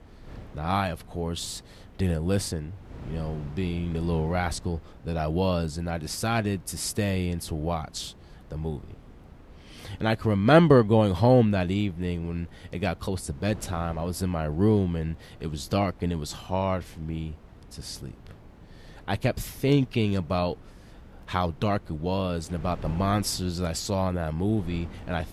now i of course didn't listen you know being the little rascal that i was and i decided to stay and to watch the movie and i can remember going home that evening when it got close to bedtime i was in my room and it was dark and it was hard for me to sleep i kept thinking about how dark it was, and about the monsters that I saw in that movie, and I